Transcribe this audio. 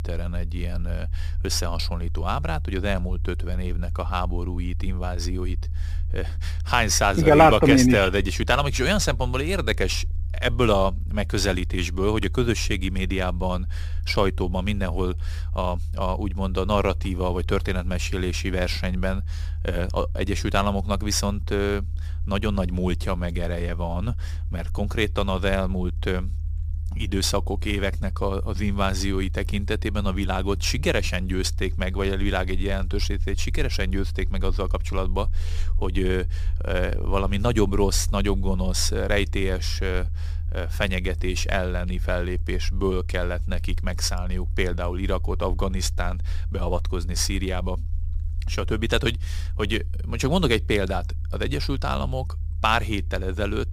egy ilyen összehasonlító ábrát, hogy az elmúlt 50 évnek a háborúit, invázióit hány százalékba kezdte el egy. az Egyesült Államok és olyan szempontból érdekes ebből a megközelítésből, hogy a közösségi médiában, sajtóban, mindenhol a, a úgymond a narratíva vagy történetmesélési versenyben az Egyesült Államoknak viszont nagyon nagy múltja meg ereje van, mert konkrétan az elmúlt időszakok, éveknek az inváziói tekintetében a világot sikeresen győzték meg, vagy a világ egy jelentős részét sikeresen győzték meg azzal kapcsolatban, hogy valami nagyobb rossz, nagyobb gonosz, rejtélyes fenyegetés elleni fellépésből kellett nekik megszállniuk, például Irakot, Afganisztán, beavatkozni Szíriába, és a többi. Tehát, hogy, hogy csak mondok egy példát, az Egyesült Államok pár héttel